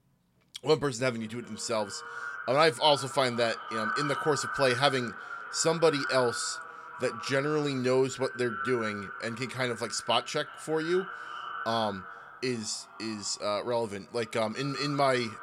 one person having to do it themselves and i've also find that you know, in the course of play having somebody else that generally knows what they're doing and can kind of like spot check for you um, is is uh, relevant? Like um, in in my